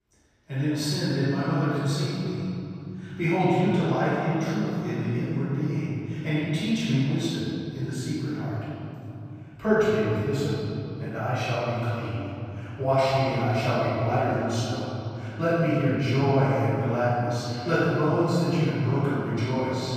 and in sin did my mother conceive me. Behold, you delight in truth in the inward being, and you teach me wisdom in the secret heart. Purge me with hyssop, and I shall be clean. Wash me, and I shall be whiter than snow. Let me hear joy and gladness. Let the bones that you have broken rejoice.